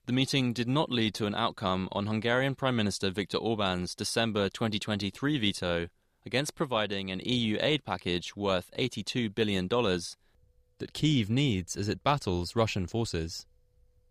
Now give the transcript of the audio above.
the meeting did not lead to an outcome on Hungarian Prime Minister Viktor Orbán's December 2023 veto. Against providing an EU aid package worth $82 billion that Kyiv needs as it battles Russian forces.